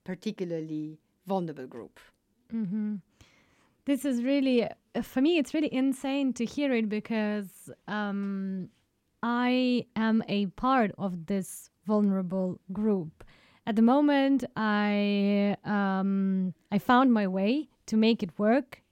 particularly vulnerable group hmm. This is really for me. It's really insane to hear it because um, I am a part of this vulnerable group. At the moment, I um, I found my way to make it work.